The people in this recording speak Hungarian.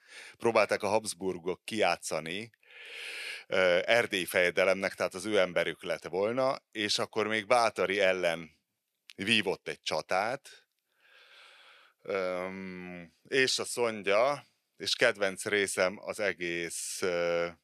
próbálták a Habsburgok kiátszani Erdély fejedelemnek, tehát az ő emberük lett volna, és akkor még Bátori ellen vívott egy csatát, és a szondja és kedvenc részem az egész